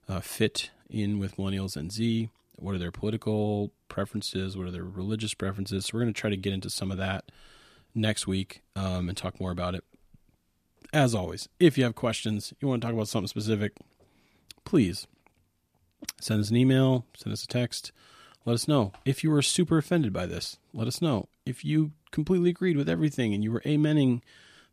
uh, fit in with millennials and Z. What are their political preferences? What are their religious preferences? So we're going to try to get into some of that next week um, and talk more about it. As always, if you have questions, you want to talk about something specific, please send us an email, send us a text, let us know. If you were super offended by this, let us know. If you completely agreed with everything and you were amening